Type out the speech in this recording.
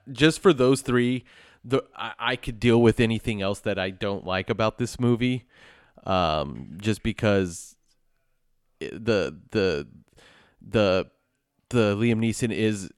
just for those three, the, I, I could deal with anything else that I don't like about this movie. Um, just because the, the, the, the Liam Neeson is